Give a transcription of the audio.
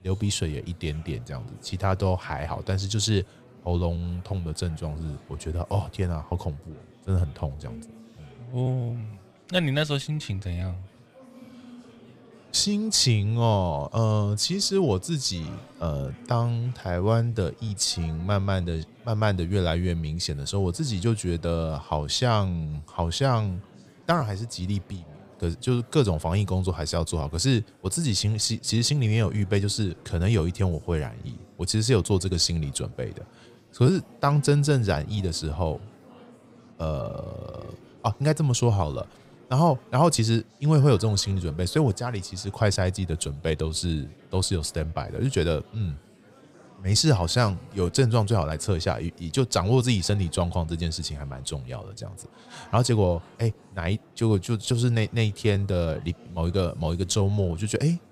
流鼻水也一点点这样子，其他都还好，但是就是喉咙痛的症状是，我觉得哦天哪、啊，好恐怖哦，真的很痛这样子，嗯哦。Oh. 那你那时候心情怎样？心情哦，呃，其实我自己，呃，当台湾的疫情慢慢的、慢慢的越来越明显的时候，我自己就觉得好像，好像，当然还是极力避免，可是就是各种防疫工作还是要做好。可是我自己心心其实心里面有预备，就是可能有一天我会染疫，我其实是有做这个心理准备的。可是当真正染疫的时候，呃，哦、啊，应该这么说好了。然后，然后其实因为会有这种心理准备，所以我家里其实快赛季的准备都是都是有 stand by 的，就觉得嗯没事，好像有症状最好来测一下，也就掌握自己身体状况这件事情还蛮重要的这样子。然后结果哎、欸、哪一结果就就是那那一天的某一个某一个周末，我就觉得哎、欸